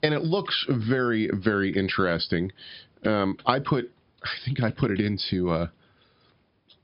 and it looks very very interesting um, i put i think i put it into uh,